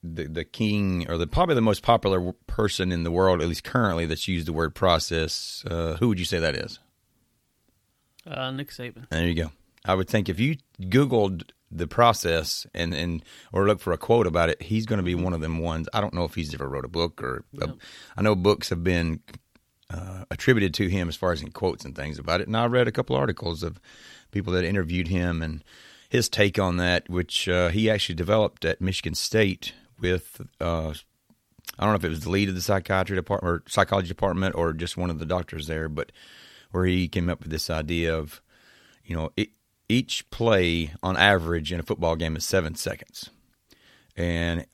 the the king or the probably the most popular person in the world at least currently that's used the word process. Uh, who would you say that is? Uh, Nick Saban. There you go. I would think if you Googled the process and, and, or look for a quote about it. He's going to be one of them ones. I don't know if he's ever wrote a book or no. a, I know books have been, uh, attributed to him as far as in quotes and things about it. And I read a couple articles of people that interviewed him and his take on that, which, uh, he actually developed at Michigan state with, uh, I don't know if it was the lead of the psychiatry department or psychology department, or just one of the doctors there, but where he came up with this idea of, you know, it, each play on average in a football game is 7 seconds and